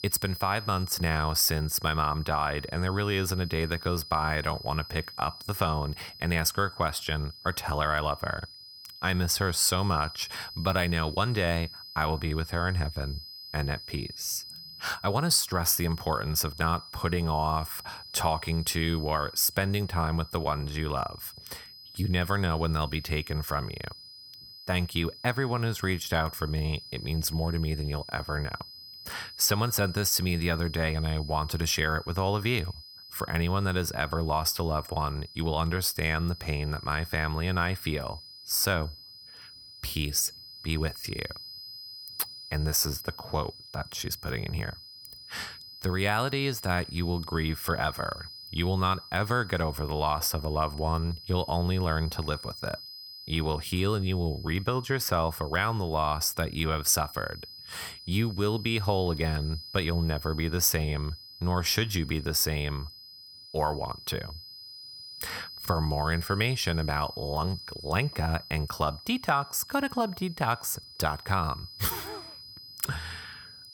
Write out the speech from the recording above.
It's been five months now since my mom died, and there really isn't a day that goes by I don't want to pick up the phone and ask her a question or tell her I love her. I miss her so much, but I know one day I will be with her in heaven and at peace. I want to stress the importance of not putting off talking to or spending time with the ones you love. You never know when they'll be taken from you. Thank you, everyone who's reached out for me. It means more to me than you'll ever know. Someone said this to me the other day, and I wanted to share it with all of you. For anyone that has ever lost a loved one, you will understand the pain that my family and I feel. So, peace be with you. And this is the quote that she's putting in here. The reality is that you will grieve forever. You will not ever get over the loss of a loved one. You'll only learn to live with it. You will heal and you will rebuild yourself around the loss that you have suffered. You will be whole again, but you'll never be the same, nor should you be the same or want to. For more information about Lunk Lenka and Club Detox, go to clubdetox.com.